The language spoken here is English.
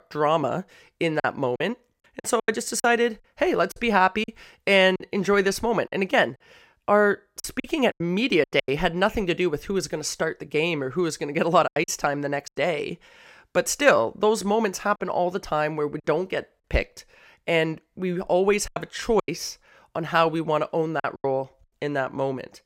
drama in that moment. And so I just decided hey, let's be happy and enjoy this moment. And again, our speaking at media day had nothing to do with who is going to start the game or who is going to get a lot of ice time the next day but still those moments happen all the time where we don't get picked and we always have a choice on how we want to own that role in that moment